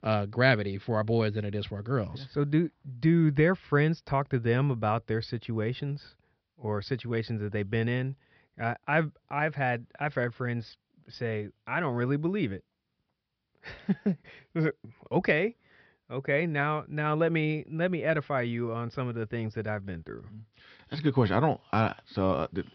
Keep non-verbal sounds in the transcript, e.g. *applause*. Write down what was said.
uh, gravity for our boys than it is for our girls. Yeah. So do do their friends talk to them about their situations or situations that they've been in? Uh, I've I've had I've had friends say I don't really believe it. *laughs* okay. Okay, now now let me let me edify you on some of the things that I've been through. Mm-hmm. That's a good question. I don't. I so uh,